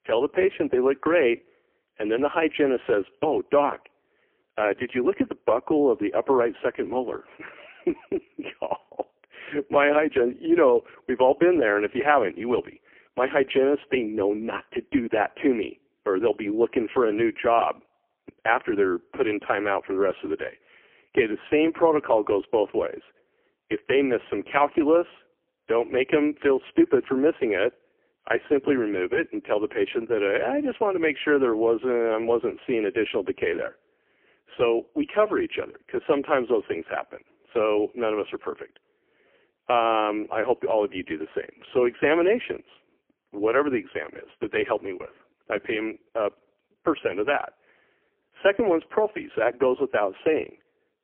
tell the patient they look great and then the hygienist says oh doc uh, did you look at the buckle of the upper right second molar? oh, my hygienist, you know, we've all been there, and if you haven't, you will be. My hygienists—they know not to do that to me, or they'll be looking for a new job after they're put in out for the rest of the day. Okay, the same protocol goes both ways. If they miss some calculus, don't make them feel stupid for missing it. I simply remove it and tell the patient that I, I just wanted to make sure there wasn't—I wasn't seeing additional decay there. So, we cover each other because sometimes those things happen. So, none of us are perfect. Um, I hope all of you do the same. So, examinations, whatever the exam is that they help me with, I pay them a percent of that. Second one's profies. That goes without saying.